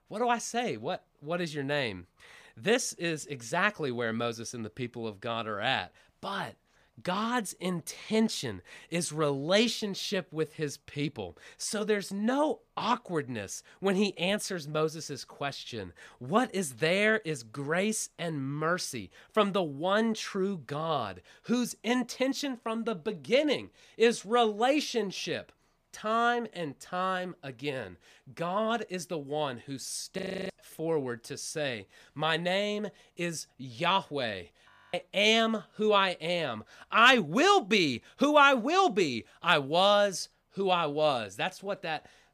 What do I say? What, what is your name? This is exactly where Moses and the people of God are at. But God's intention is relationship with his people. So there's no awkwardness when he answers Moses' question. What is there is grace and mercy from the one true God, whose intention from the beginning is relationship time and time again god is the one who steps forward to say my name is yahweh i am who i am i will be who i will be i was who i was that's what that